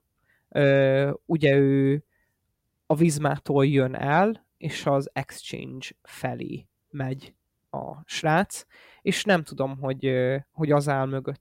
Uh, ugye ő a vizmától jön el, és az exchange felé megy a srác, és nem tudom, hogy, uh, hogy az áll